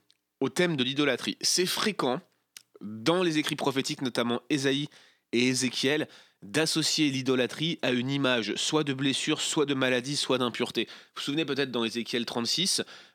au thème de l'idolâtrie. C'est fréquent dans les écrits prophétiques, notamment Ésaïe et Ézéchiel, d'associer l'idolâtrie à une image soit de blessure, soit de maladie, soit d'impureté. Vous vous souvenez peut-être dans Ézéchiel 36,